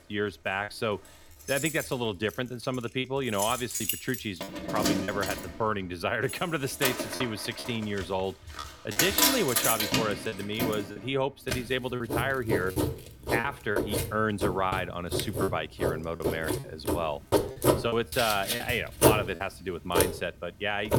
years back. So I think that's a little different than some of the people. You know, obviously Petrucci's probably never had the burning desire to come to the States since he was sixteen years old. Additionally, what Xavi forrest said to me was that he hopes that he's able to retire here after he earns a ride on a super bike here in moto america as well so it's uh yeah, you know a lot of it has to do with mindset but yeah